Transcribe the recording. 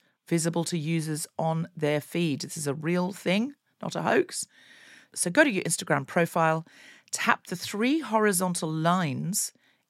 visible to users on their feed. This is a real thing, not a hoax. So go to your Instagram profile, tap the three horizontal lines